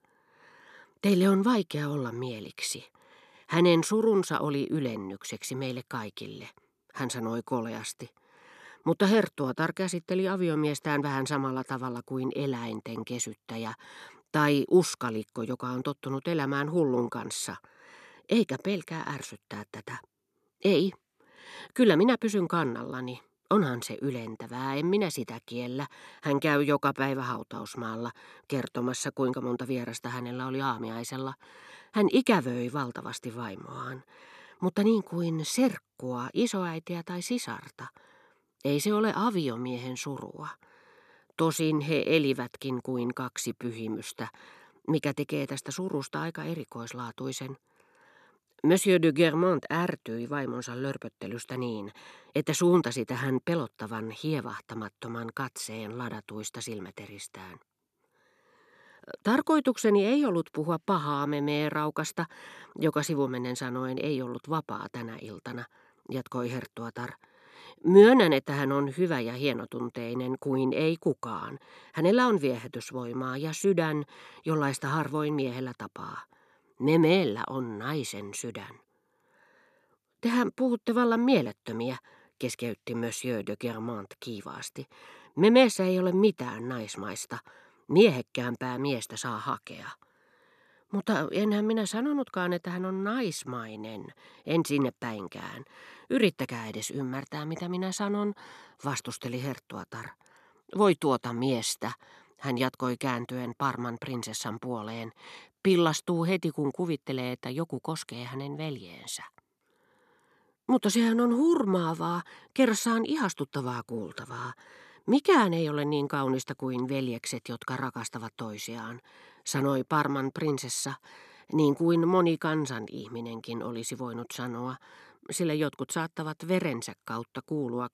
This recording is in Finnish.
Teille on vaikea olla mieliksi. Hänen surunsa oli ylennykseksi meille kaikille, hän sanoi koleasti. Mutta Herttuatar käsitteli aviomiestään vähän samalla tavalla kuin eläinten kesyttäjä tai uskalikko, joka on tottunut elämään hullun kanssa. Eikä pelkää ärsyttää tätä. Ei. Kyllä minä pysyn kannallani onhan se ylentävää, en minä sitä kiellä. Hän käy joka päivä hautausmaalla, kertomassa kuinka monta vierasta hänellä oli aamiaisella. Hän ikävöi valtavasti vaimoaan, mutta niin kuin serkkua, isoäitiä tai sisarta, ei se ole aviomiehen surua. Tosin he elivätkin kuin kaksi pyhimystä, mikä tekee tästä surusta aika erikoislaatuisen. Monsieur de Germont ärtyi vaimonsa lörpöttelystä niin, että suuntasi tähän pelottavan hievahtamattoman katseen ladatuista silmäteristään. Tarkoitukseni ei ollut puhua pahaa memeen raukasta, joka sivumennen sanoin ei ollut vapaa tänä iltana, jatkoi Herttuatar. Myönnän, että hän on hyvä ja hienotunteinen kuin ei kukaan. Hänellä on viehätysvoimaa ja sydän, jollaista harvoin miehellä tapaa. Me on naisen sydän. Tähän puhutte vallan mielettömiä, keskeytti myös de Germant kiivaasti. Me ei ole mitään naismaista. pää miestä saa hakea. Mutta enhän minä sanonutkaan, että hän on naismainen. En sinne päinkään. Yrittäkää edes ymmärtää, mitä minä sanon, vastusteli Herttuatar. Voi tuota miestä, hän jatkoi kääntyen Parman prinsessan puoleen, pillastuu heti kun kuvittelee, että joku koskee hänen veljeensä. Mutta sehän on hurmaavaa, kersaan ihastuttavaa kuultavaa. Mikään ei ole niin kaunista kuin veljekset, jotka rakastavat toisiaan, sanoi Parman prinsessa, niin kuin moni kansan ihminenkin olisi voinut sanoa, sillä jotkut saattavat verensä kautta kuulua